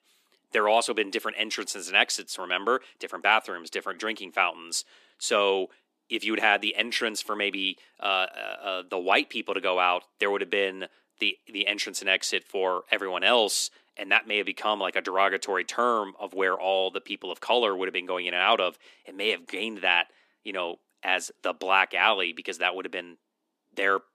There have also been different entrances and exits. Remember, different bathrooms, different drinking fountains. So. If you would had the entrance for maybe uh, uh, the white people to go out, there would have been the, the entrance and exit for everyone else, and that may have become like a derogatory term of where all the people of color would have been going in and out of. and may have gained that, you know, as the black alley because that would have been their